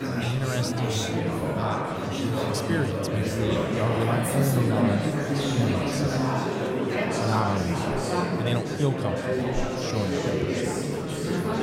an interesting uh, experience. Maybe they are relying only on experience and not on a degree, and they don't feel comfortable showing up in person at a port of entry.